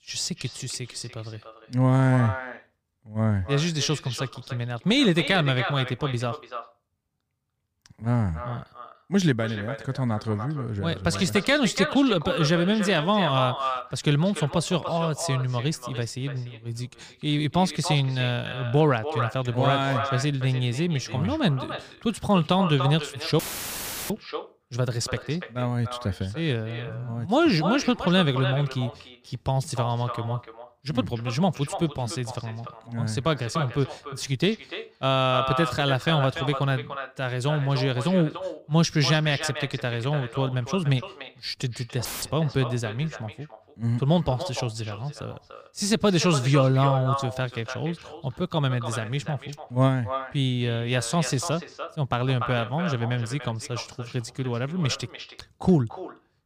je sais que tu sais que c'est pas vrai. Ouais. Ouais. Il y a juste des choses comme ça qui, qui m'énervent. Mais il était calme avec moi, il était pas bizarre. Ah. Ouais. Ouais. Moi, je l'ai que bien aimé. En tout cas, ton entrevue... Oui, parce que c'était calme, c'était cool. J'avais même dit avant, euh, parce que le monde ne sont pas sûrs. « Oh c'est un humoriste, il va essayer de nous ridiculiser. Il ils il pensent que c'est une euh, « Borat », une affaire de « Borat ». Je vais essayer de les niaiser, mais je suis ouais. comme « Non, mais toi, tu prends le temps de venir sur le show. Je vais te respecter. » Ben oui, tout à fait. C'est, euh, ouais, moi, je n'ai pas de problème avec le monde qui, qui pense différemment que moi. Je pas de mmh. problème. Je m'en fous. Tu peux penser ouais. différemment. Ce n'est ouais. pas agressif. On peut discuter. Euh, peut-être à la fin on va trouver qu'on a ta raison ou moi j'ai raison ou moi je peux jamais accepter que tu t'as raison ou toi même chose mais je te déteste pas on peut être des amis je m'en fous mm-hmm. tout le monde pense des choses différentes euh, si c'est pas des choses violentes ou tu veux faire quelque chose on peut quand même être des amis je m'en fous ouais. puis il y a censé ça T'sais, on parlait un peu avant j'avais même dit comme ça je trouve ridicule ou whatever mais j'étais cool